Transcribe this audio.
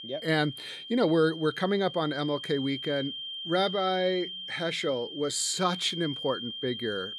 Yeah, and you know we're we're coming up on MLK weekend rabbi heschel was such an important figure